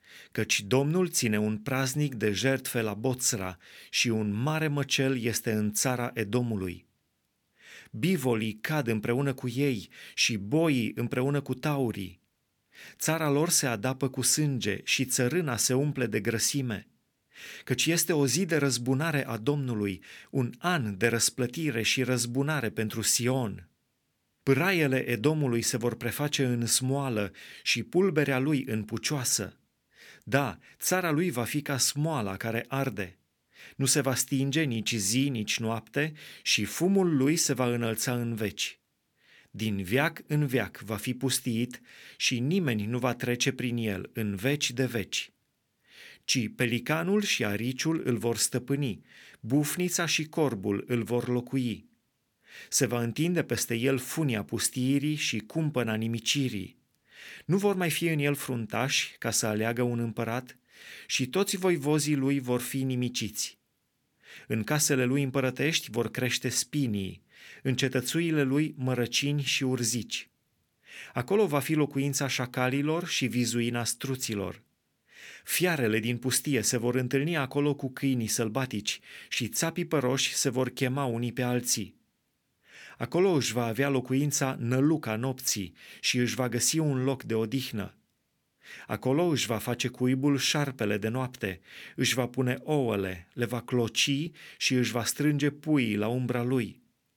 Căci Domnul ține un praznic de jertfe la Boțra și un mare măcel este în țara Edomului. Bivolii cad împreună cu ei și boii împreună cu taurii. Țara lor se adapă cu sânge și țărâna se umple de grăsime, căci este o zi de răzbunare a Domnului, un an de răsplătire și răzbunare pentru Sion. Pâraiele Edomului se vor preface în smoală și pulberea lui în pucioasă. Da, țara lui va fi ca smoala care arde. Nu se va stinge nici zi, nici noapte și fumul lui se va înălța în veci din veac în veac va fi pustiit și nimeni nu va trece prin el în veci de veci. Ci pelicanul și ariciul îl vor stăpâni, bufnița și corbul îl vor locui. Se va întinde peste el funia pustiirii și cumpăna nimicirii. Nu vor mai fi în el fruntași ca să aleagă un împărat și toți voivozii lui vor fi nimiciți. În casele lui împărătești vor crește spinii, în cetățuile lui mărăcini și urzici. Acolo va fi locuința șacalilor și vizuina struților. Fiarele din pustie se vor întâlni acolo cu câinii sălbatici și țapii păroși se vor chema unii pe alții. Acolo își va avea locuința năluca nopții și își va găsi un loc de odihnă. Acolo își va face cuibul șarpele de noapte, își va pune ouăle, le va cloci și își va strânge puii la umbra lui.